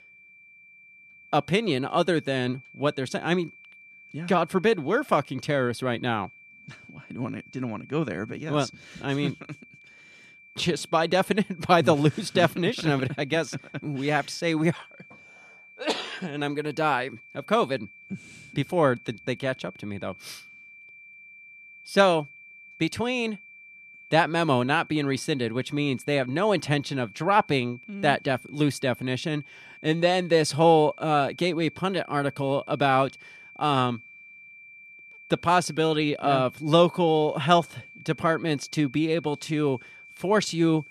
opinion other than what they're saying. I mean, yeah. God forbid we're fucking terrorists right now. Well, I didn't want, to, didn't want to go there, but yes. Well, I mean, just by definition, by the loose definition of it, I guess we have to say we are. and I'm going to die of COVID before the, they catch up to me, though. So, between that memo not being rescinded, which means they have no intention of dropping mm. that def- loose definition, and then this whole uh, Gateway Pundit article about um, the possibility yeah. of local health departments to be able to force you